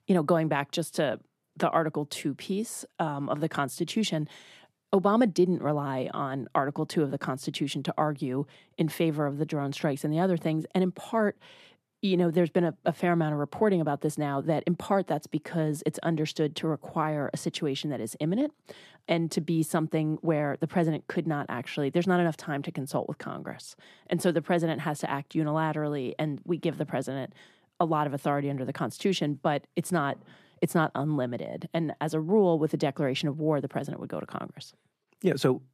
you know, going back just to the Article Two piece um, of the Constitution, Obama didn't rely on Article Two of the Constitution to argue in favor of the drone strikes and the other things, and in part. You know, there's been a, a fair amount of reporting about this now that in part that's because it's understood to require a situation that is imminent and to be something where the president could not actually there's not enough time to consult with Congress. And so the president has to act unilaterally and we give the president a lot of authority under the Constitution, but it's not it's not unlimited. And as a rule, with a declaration of war, the president would go to Congress. Yeah. So